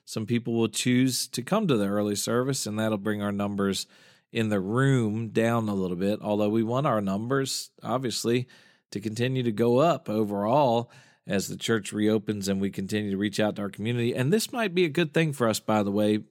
some people will choose to come to the early service, and that'll bring our numbers in the room down a little bit. Although we want our numbers, obviously, to continue to go up overall as the church reopens and we continue to reach out to our community. And this might be a good thing for us, by the way,